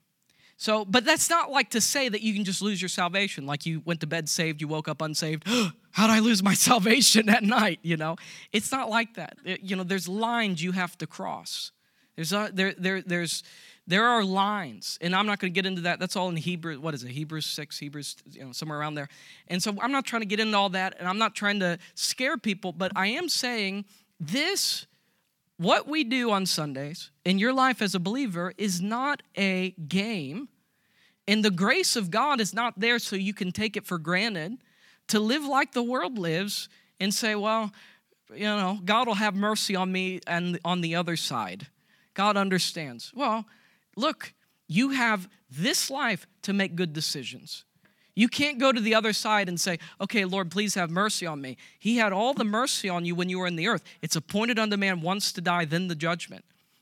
So, but that's not like to say that you can just lose your salvation. Like you went to bed saved, you woke up unsaved. How'd I lose my salvation at night? You know, it's not like that. You know, there's lines you have to cross. There's a, there, there, there's, there are lines and i'm not going to get into that that's all in Hebrew. what is it hebrews 6 hebrews you know, somewhere around there and so i'm not trying to get into all that and i'm not trying to scare people but i am saying this what we do on sundays in your life as a believer is not a game and the grace of god is not there so you can take it for granted to live like the world lives and say well you know god will have mercy on me and on the other side God understands. Well, look, you have this life to make good decisions. You can't go to the other side and say, okay, Lord, please have mercy on me. He had all the mercy on you when you were in the earth. It's appointed unto man once to die, then the judgment.